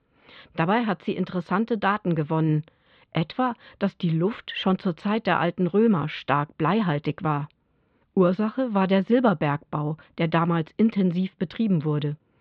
Dabei hat sie interessante Daten gewonnen, etwa, dass die Luft schon zur Zeit der alten Römer stark bleihaltig war. Ursache war der Silberbergbau, der damals intensiv betrieben wurde.